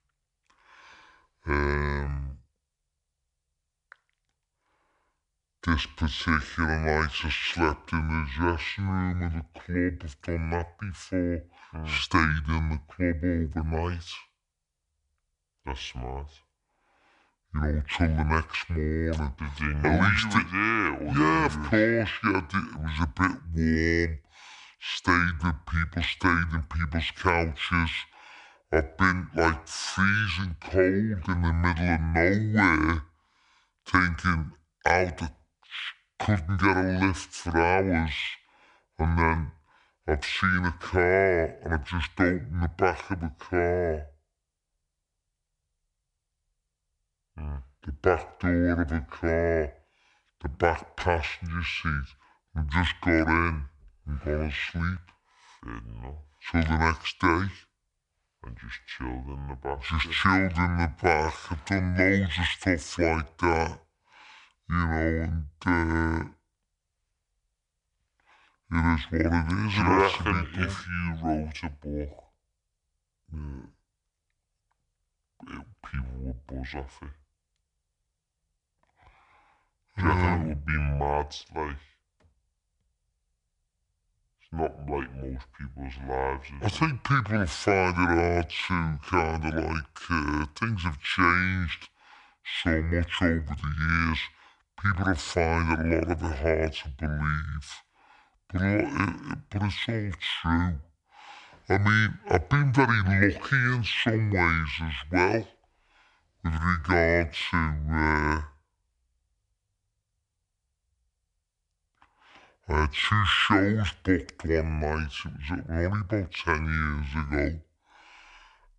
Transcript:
Um, this particular night, I slept in the dressing room of the club. I've done that before. Mm. Stayed in the club overnight. That's mad You know, till the next morning. Did they know At least you it, were there Yeah, did you just... of course. Yeah, it was a bit warm. Stayed with people, stayed in people's couches. I've been like freezing cold in the middle of nowhere, thinking I couldn't get a lift for hours. And then I've seen a car and I've just opened the back of a car, mm. the back door of a car. The back passenger seat, and just got in and gone to sleep. Fair enough. Till the next day. And just chilled in the back. Just yeah. chilled in the back. I've done loads of stuff like that, you know, and uh, it is what it is. Do you it reckon to be if you wrote a book, yeah. it, people would buzz off it? Do you reckon um, it would be mad? Like, it's not like most people's lives. Is I it? think people find it hard to kind of like, uh, things have changed so much over the years. People find it a lot of it hard to believe. But, it, but it's all true. I mean, I've been very lucky in some ways as well, with regard to. Uh, I had two shows booked one night, it was only about 10 years ago,